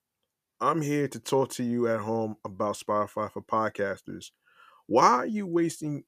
I'm here to talk to you at home about Spotify for podcasters. Why are you wasting